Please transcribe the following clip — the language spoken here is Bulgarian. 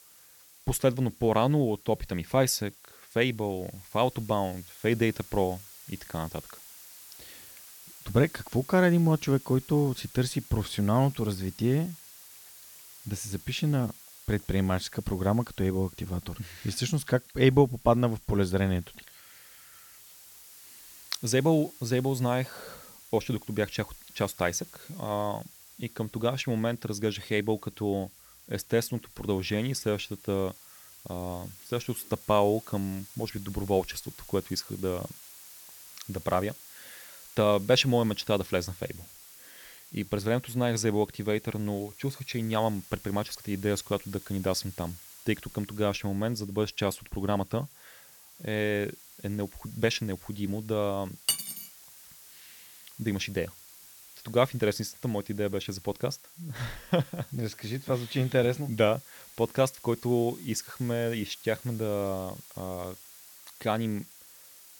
последвано по-рано от опита ми в ISEC, в Able, в Autobound, Data Pro и така нататък. Добре, какво кара един млад човек, който си търси професионалното развитие да се запише на предприемаческа програма като Able активатор? И всъщност как Able попадна в полезрението ти? За, Able, за Able знаех още докато бях част от ISEC. А, и към тогавашния момент разглежда Хейбъл като естественото продължение и следващото стъпало към, може би, доброволчеството, което исках да, да правя. Та беше моя мечта да влезна в Хейбъл. И през времето знаех за Able Activator, но чувствах, че нямам предприемаческата идея, с която да съм там. Тъй като към тогавашния момент, за да бъдеш част от програмата, е, е необх... беше необходимо да... да имаш идея. Тогава в интересницата моята идея беше за подкаст. Не Разкажи да, това звучи интересно. да. Подкаст, в който искахме и щяхме да а, каним